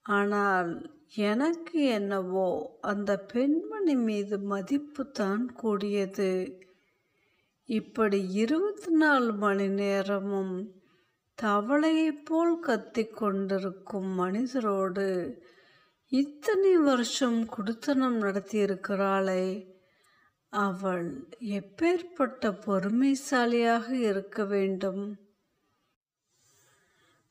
ஆனால் எனக்கு என்னவோ அந்த பெண்மணி மீது மதிப்பு தான் கூடியது இப்படி இருபத்தி நாலு மணி நேரமும் தவளையைப் போல் கத்திக் கொண்டிருக்கும் மனிதரோடு இத்தனை வருஷம் குடித்தனம் நடத்தியிருக்கிறாளே அவள் எப்பேற்பட்ட பொறுமைசாலியாக இருக்க வேண்டும்